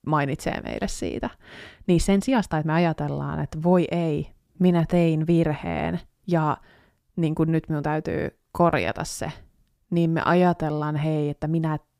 mainitsee meille siitä, niin sen sijaan, että me ajatellaan, että voi ei, minä tein virheen ja niin kuin nyt minun täytyy korjata se, niin me ajatellaan, hei, että minä